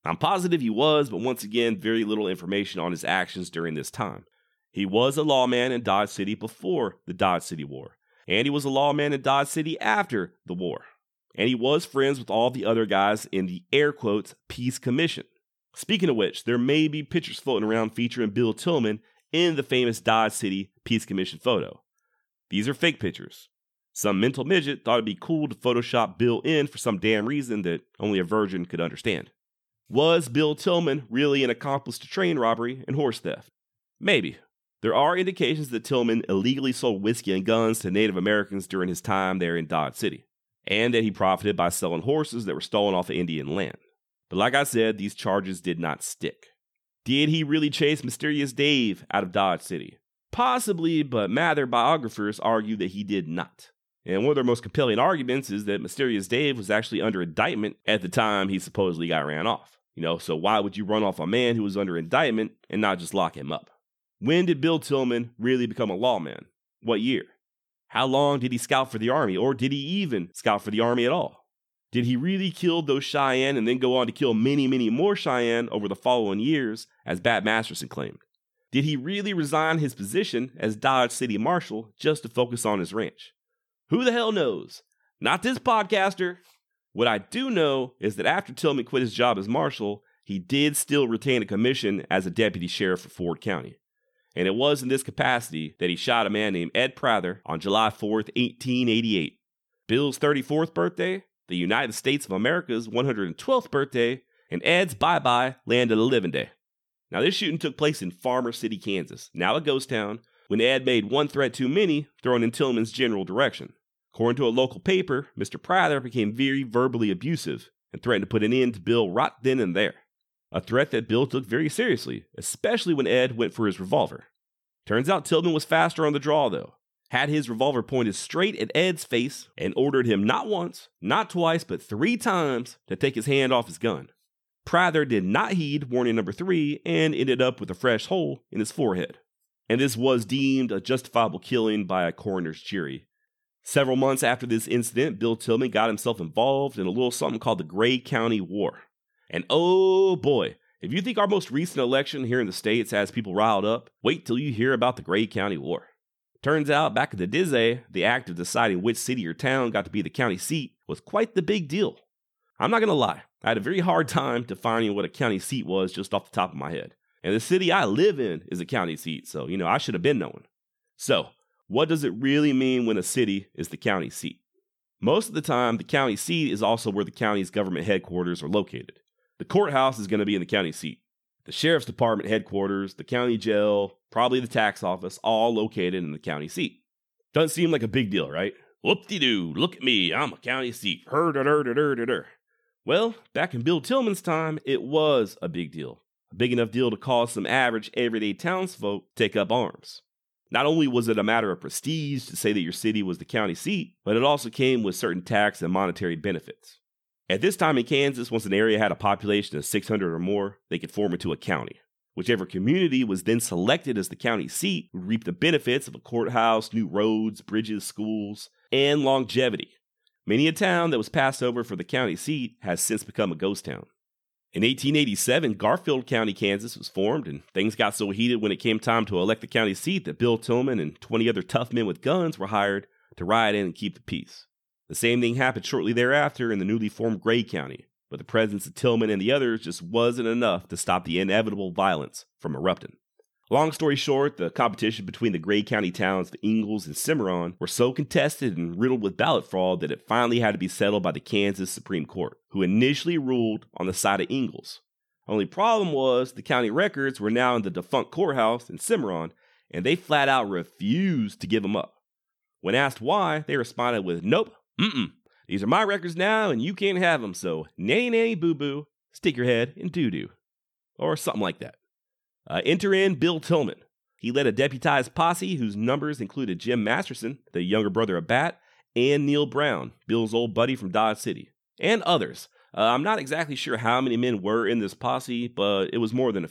I'm positive he was, but once again, very little information on his actions during this time. He was a lawman in Dodge City before the Dodge City War, and he was a lawman in Dodge City after the war and he was friends with all the other guys in the air quotes peace commission speaking of which there may be pictures floating around featuring bill tillman in the famous dodge city peace commission photo these are fake pictures some mental midget thought it'd be cool to photoshop bill in for some damn reason that only a virgin could understand was bill tillman really an accomplice to train robbery and horse theft maybe there are indications that tillman illegally sold whiskey and guns to native americans during his time there in dodge city and that he profited by selling horses that were stolen off of Indian land. But like I said, these charges did not stick. Did he really chase Mysterious Dave out of Dodge City? Possibly, but Mather biographers argue that he did not. And one of their most compelling arguments is that Mysterious Dave was actually under indictment at the time he supposedly got ran off. You know, so why would you run off a man who was under indictment and not just lock him up? When did Bill Tillman really become a lawman? What year? How long did he scout for the army or did he even scout for the army at all? Did he really kill those Cheyenne and then go on to kill many, many more Cheyenne over the following years, as Bat Masterson claimed? Did he really resign his position as Dodge City Marshal just to focus on his ranch? Who the hell knows? Not this podcaster. What I do know is that after Tillman quit his job as marshal, he did still retain a commission as a deputy sheriff for Ford County. And it was in this capacity that he shot a man named Ed Prather on July 4, 1888. Bill's 34th birthday, the United States of America's 112th birthday, and Ed's bye bye land of the living day. Now, this shooting took place in Farmer City, Kansas, now a ghost town, when Ed made one threat too many thrown in Tillman's general direction. According to a local paper, Mr. Prather became very verbally abusive and threatened to put an end to Bill right then and there. A threat that Bill took very seriously, especially when Ed went for his revolver. Turns out Tillman was faster on the draw though, had his revolver pointed straight at Ed's face, and ordered him not once, not twice, but three times to take his hand off his gun. Prather did not heed warning number three and ended up with a fresh hole in his forehead. And this was deemed a justifiable killing by a coroner's jury. Several months after this incident, Bill Tillman got himself involved in a little something called the Gray County War. And oh boy, if you think our most recent election here in the States has people riled up, wait till you hear about the gray county war. It turns out, back in the dis, the act of deciding which city or town got to be the county seat was quite the big deal. I'm not going to lie. I had a very hard time defining what a county seat was just off the top of my head, and the city I live in is a county seat, so you know, I should have been known. So, what does it really mean when a city is the county seat? Most of the time, the county seat is also where the county's government headquarters are located. The courthouse is going to be in the county seat. The sheriff's department headquarters, the county jail, probably the tax office, all located in the county seat. Doesn't seem like a big deal, right? Whoop de doo, look at me, I'm a county seat. Well, back in Bill Tillman's time, it was a big deal. A big enough deal to cause some average everyday townsfolk to take up arms. Not only was it a matter of prestige to say that your city was the county seat, but it also came with certain tax and monetary benefits. At this time in Kansas, once an area had a population of 600 or more, they could form into a county. Whichever community was then selected as the county seat would reap the benefits of a courthouse, new roads, bridges, schools, and longevity. Many a town that was passed over for the county seat has since become a ghost town. In 1887, Garfield County, Kansas was formed, and things got so heated when it came time to elect the county seat that Bill Tillman and 20 other tough men with guns were hired to ride in and keep the peace. The same thing happened shortly thereafter in the newly formed Gray County, but the presence of Tillman and the others just wasn't enough to stop the inevitable violence from erupting. Long story short, the competition between the Gray County towns of Ingalls and Cimarron were so contested and riddled with ballot fraud that it finally had to be settled by the Kansas Supreme Court, who initially ruled on the side of Ingalls. Only problem was the county records were now in the defunct courthouse in Cimarron, and they flat out refused to give them up. When asked why, they responded with, nope. Mm mm, these are my records now, and you can't have them, so nay nay boo boo, stick your head in doo doo. Or something like that. Uh, enter in Bill Tillman. He led a deputized posse whose numbers included Jim Masterson, the younger brother of Bat, and Neil Brown, Bill's old buddy from Dodge City, and others. Uh, I'm not exactly sure how many men were in this posse, but it was more than a